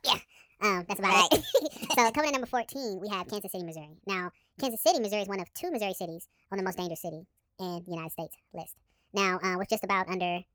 yeah um, that's about right. it. Right. so coming at number fourteen, we have Kansas City, Missouri. Now, Kansas City, Missouri is one of two Missouri cities on the most dangerous city in the United States list. Now, uh, with just about under,